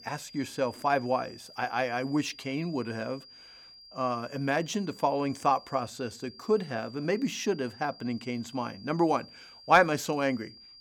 ask yourself five whys. I, I, I wish Cain would have uh, imagined the following thought process that could have and maybe should have happened in Cain's mind. Number one, why am I so angry?